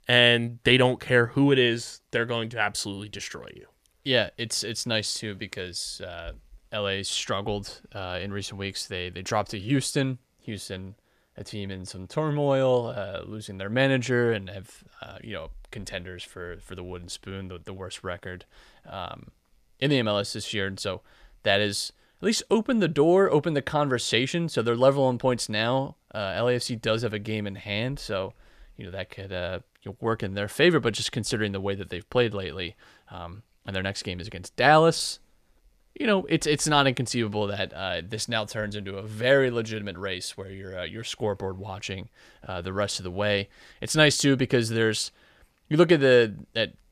and they don't care who it is. They're going to absolutely destroy you. Yeah, it's it's nice too because uh, LA struggled uh, in recent weeks. They they dropped to Houston. Houston, a team in some turmoil, uh, losing their manager, and have uh, you know contenders for for the wooden spoon, the, the worst record um, in the MLS this year. And so that is. At least open the door, open the conversation, so they're level on points now. Uh, LAFC does have a game in hand, so you know that could uh, work in their favor. But just considering the way that they've played lately, um, and their next game is against Dallas, you know it's it's not inconceivable that uh, this now turns into a very legitimate race where you're, uh, you're scoreboard watching uh, the rest of the way. It's nice too because there's you look at the at